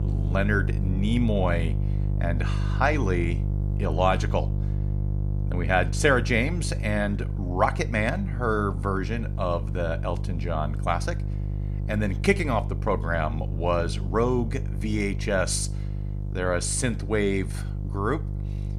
Leonard Nimoy and highly illogical. Then we had Sarah James and Rocket Man, her version of the Elton John classic. And then kicking off the program was Rogue VHS. They're a synthwave group,